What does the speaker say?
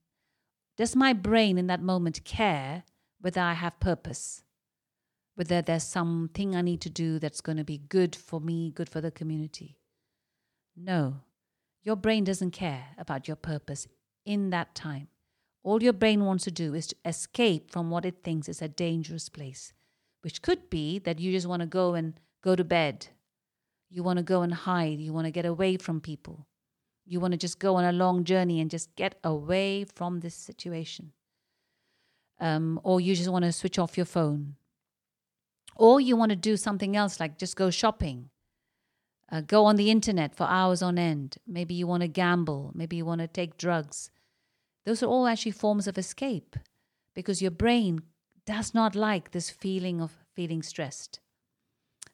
does my brain in that moment care whether I have purpose, whether there's something I need to do that's going to be good for me, good for the community? No, your brain doesn't care about your purpose in that time. all your brain wants to do is to escape from what it thinks is a dangerous place, which could be that you just want to go and go to bed. you want to go and hide. you want to get away from people. you want to just go on a long journey and just get away from this situation. Um, or you just want to switch off your phone. or you want to do something else, like just go shopping. Uh, go on the internet for hours on end. maybe you want to gamble. maybe you want to take drugs those are all actually forms of escape because your brain does not like this feeling of feeling stressed.